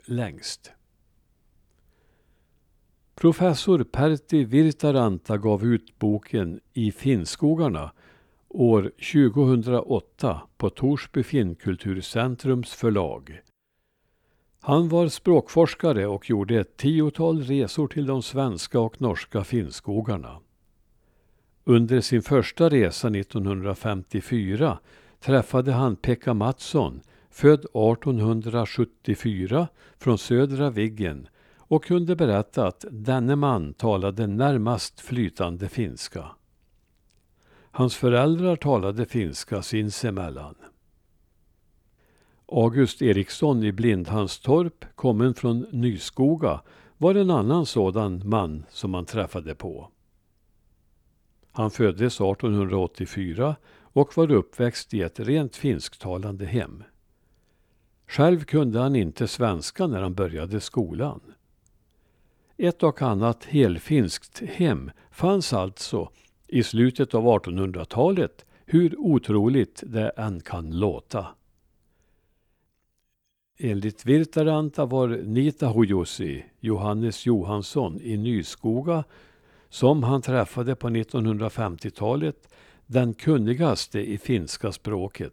längst. Professor Pertti Virtaranta gav ut boken I finskogarna- år 2008 på Torsby Finnkulturcentrums förlag. Han var språkforskare och gjorde ett tiotal resor till de svenska och norska finskogarna. Under sin första resa 1954 träffade han Pekka Mattsson, född 1874, från Södra Viggen och kunde berätta att denne man talade närmast flytande finska. Hans föräldrar talade finska sinsemellan. August Eriksson i Blindhanstorp, kommen från Nyskoga var en annan sådan man som man träffade på. Han föddes 1884 och var uppväxt i ett rent finsktalande hem. Själv kunde han inte svenska när han började skolan. Ett och annat helfinskt hem fanns alltså i slutet av 1800-talet hur otroligt det än kan låta. Enligt Virtaranta var Hoyosi, Johannes Johansson, i Nyskoga som han träffade på 1950-talet den kunnigaste i finska